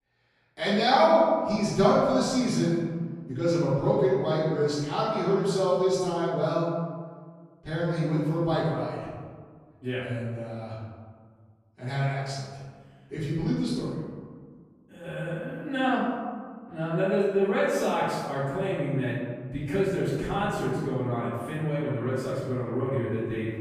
and now he's done for the season because of a broken right wrist. How did he hurt himself this time? Well, apparently he went for a bike ride. Yeah, and uh, and had an accident. If you believe the story, uh, no. no, no. The the Red Sox are claiming that because there's concerts going on at Fenway when the Red Sox have been on the road here, that they've